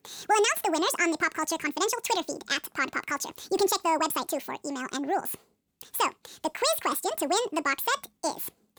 We'll announce the winners on the Pop Culture Confidential Twitter feed, at podpopculture. You can check the website, too, for email and rules. So, the quiz question to win the box set is...